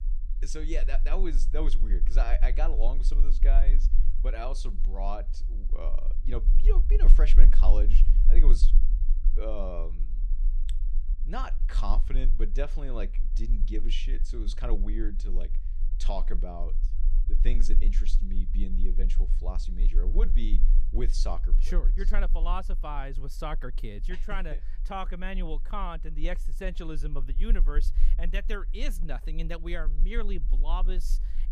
so yeah, that that was that was weird because I, I got along with some of those guys, but I also brought uh, you know you know being a freshman in college, I think it was. Um not confident, but definitely like didn't give a shit. So it was kind of weird to like talk about the things that interested me being the eventual philosophy major or would be with soccer players. Sure. You're trying to philosophize with soccer kids. You're trying to talk Immanuel Kant and the existentialism of the universe, and that there is nothing, and that we are merely blobous,